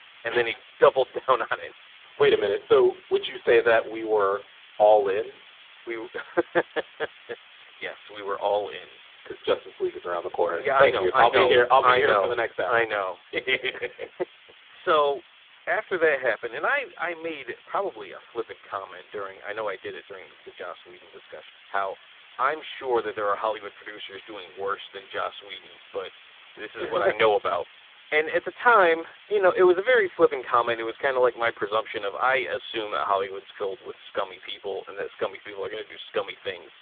and then he doubled down on it Wait a minute so would you say that we were all in we, w- Yes, we were all in. Because Justice League is around the corner. Yeah, Thank you. I'll be here, I'll be I here know. for the next hour. I know. so after that happened, and I, I made probably a flippant comment during, I know I did it during the, the Joss Whedon discussion, how I'm sure that there are Hollywood producers doing worse than Joss Whedon, but this is what I know about and at the time you know it was a very flippant comment it was kind of like my presumption of i assume that hollywood's filled with scummy people and that scummy people are going to do scummy things